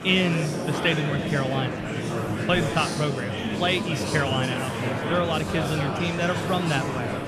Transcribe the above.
the state of North Carolina, play the top programs, play East Carolina out East. There are a lot of kids on your team that are from that way.